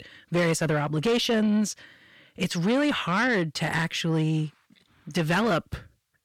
various other obligations. It's really hard to actually develop